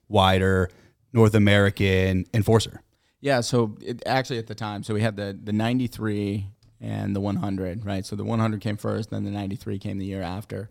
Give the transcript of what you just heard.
wider North American enforcer? Yeah, so it, actually at the time, so we had the the ninety three and the one hundred, right? So the one hundred came first, then the ninety three came the year after,